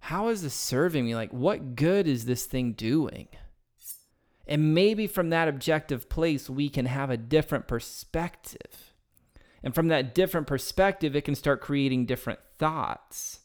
how is this serving me like what good is this thing doing and maybe from that objective place, we can have a different perspective. And from that different perspective, it can start creating different thoughts.